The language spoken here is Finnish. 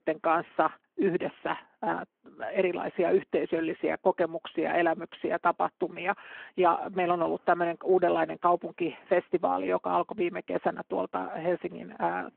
kanssa yhdessä erilaisia yhteisöllisiä kokemuksia, elämyksiä, tapahtumia. Ja meillä on ollut tämmöinen uudenlainen kaupunkifestivaali, joka alkoi viime kesänä tuolta Helsingin